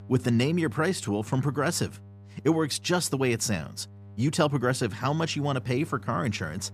with the Name Your Price tool from Progressive. It works just the way it sounds. You tell Progressive how much you want to pay for car insurance,